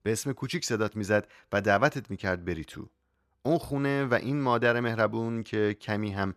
به اسم کوچیک صدات می زد و دعوتت می کرد بری تو اون خونه و این مادر مهربون که کمی هم